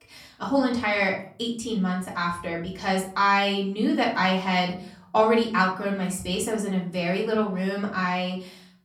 a whole entire 18 months after, because I knew that I had already outgrown my space. I was in a very little room. I